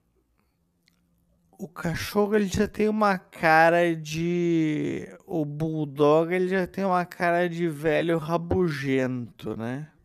o cachorro ele já tem uma cara de o bulldog, ele já tem uma cara de velho rabugento, né?